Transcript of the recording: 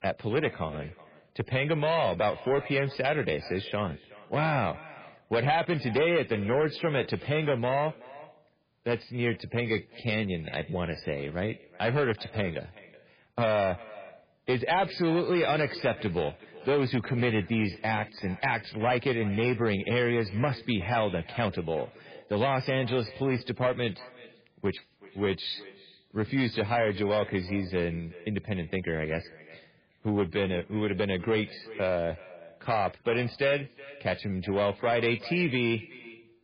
at politicon to Mall, about 4 p.m. saturday, says sean. wow. What happened today at the Nordstrom at Topanga Mall, that's near Topanga Canyon, I wanna say, right? I've heard of Topanga, uh, is absolutely unacceptable. Those who committed these acts and acts like it in neighboring areas must be held accountable. The Los Angeles Police Department, which, which refused to hire Joel because he's an independent thinker, I guess, who would have been, been a great uh, cop, but instead, Catch him, Joel, Friday TV.